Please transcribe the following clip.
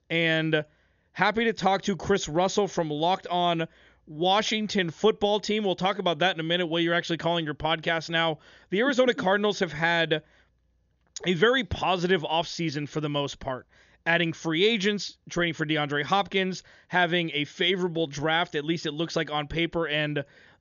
and happy to talk to Chris Russell from Locked On. Washington football team. We'll talk about that in a minute while you're actually calling your podcast now. The Arizona Cardinals have had a very positive offseason for the most part. Adding free agents, training for DeAndre Hopkins, having a favorable draft, at least it looks like on paper, and